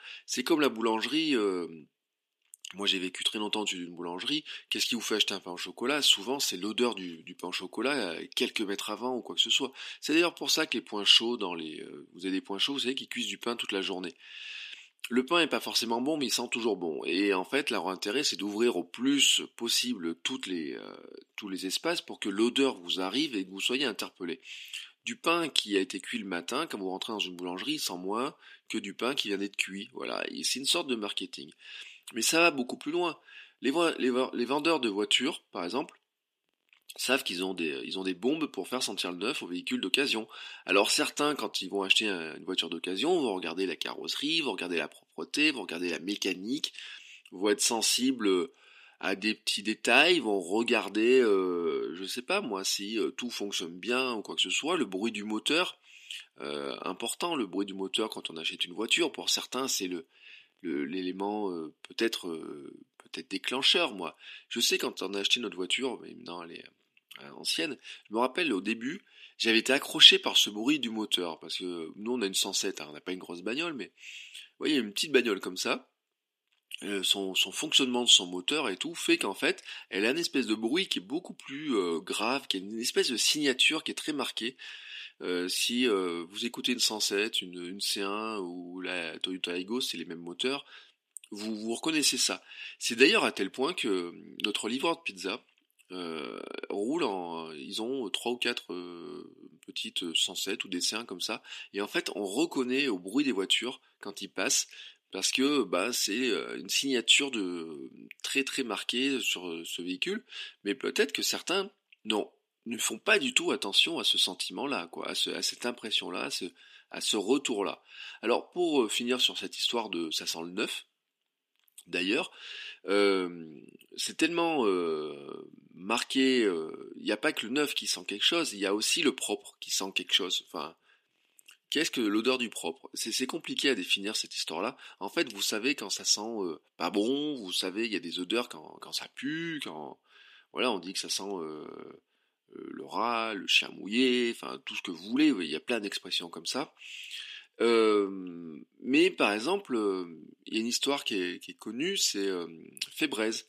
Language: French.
c'est comme la boulangerie. Euh, moi j'ai vécu très longtemps au-dessus d'une boulangerie, qu'est-ce qui vous fait acheter un pain au chocolat Souvent c'est l'odeur du, du pain au chocolat à quelques mètres avant ou quoi que ce soit. C'est d'ailleurs pour ça que les points chauds, dans les. Euh, vous avez des points chauds, vous savez qu'ils cuisent du pain toute la journée. Le pain n'est pas forcément bon, mais il sent toujours bon. Et en fait, leur intérêt, c'est d'ouvrir au plus possible toutes les, euh, tous les espaces pour que l'odeur vous arrive et que vous soyez interpellé. Du pain qui a été cuit le matin, quand vous rentrez dans une boulangerie, il sent moins que du pain qui vient d'être cuit. Voilà, et c'est une sorte de marketing. Mais ça va beaucoup plus loin. Les, vo- les, vo- les vendeurs de voitures, par exemple, savent qu'ils ont des, ils ont des bombes pour faire sentir le neuf aux véhicules d'occasion. Alors certains, quand ils vont acheter une voiture d'occasion, vont regarder la carrosserie, vont regarder la propreté, vont regarder la mécanique, vont être sensibles à des petits détails, vont regarder, euh, je ne sais pas moi, si tout fonctionne bien ou quoi que ce soit, le bruit du moteur, euh, important, le bruit du moteur quand on achète une voiture, pour certains c'est le... Le, l'élément euh, peut-être euh, peut-être déclencheur, moi, je sais quand on a acheté notre voiture, maintenant elle est euh, ancienne, je me rappelle au début, j'avais été accroché par ce bruit du moteur, parce que euh, nous on a une 107, hein, on n'a pas une grosse bagnole, mais vous voyez une petite bagnole comme ça, euh, son, son fonctionnement de son moteur et tout, fait qu'en fait, elle a une espèce de bruit qui est beaucoup plus euh, grave, qui a une espèce de signature qui est très marquée, euh, si euh, vous écoutez une 107, une, une C1 ou la Toyota Ego, c'est les mêmes moteurs. Vous, vous reconnaissez ça. C'est d'ailleurs à tel point que notre livreur de pizza euh, on roule, en ils ont trois ou quatre euh, petites 107 ou des C1 comme ça, et en fait on reconnaît au bruit des voitures quand ils passent parce que bah, c'est une signature de, très très marquée sur ce véhicule. Mais peut-être que certains non ne font pas du tout attention à ce sentiment-là, quoi, à, ce, à cette impression-là, à ce, à ce retour-là. Alors pour euh, finir sur cette histoire de ça sent le neuf. D'ailleurs, euh, c'est tellement euh, marqué. Il euh, n'y a pas que le neuf qui sent quelque chose. Il y a aussi le propre qui sent quelque chose. Enfin, qu'est-ce que l'odeur du propre c'est, c'est compliqué à définir cette histoire-là. En fait, vous savez quand ça sent euh, pas bon. Vous savez, il y a des odeurs quand, quand ça pue. Quand voilà, on dit que ça sent. Euh, euh, le rat, le chien mouillé, enfin tout ce que vous voulez, il y a plein d'expressions comme ça. Euh, mais par exemple, il euh, y a une histoire qui est, qui est connue, c'est euh, Fébrez.